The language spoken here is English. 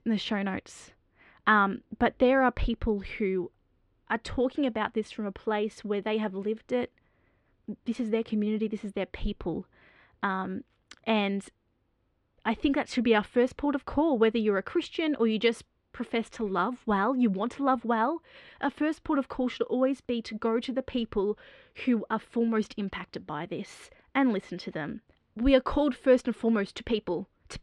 in the show notes. Um, but there are people who are talking about this from a place where they have lived it. This is their community. This is their people. Um, and I think that should be our first port of call, whether you're a Christian or you just. Profess to love well, you want to love well, a first port of call should always be to go to the people who are foremost impacted by this and listen to them. We are called first and foremost to people, to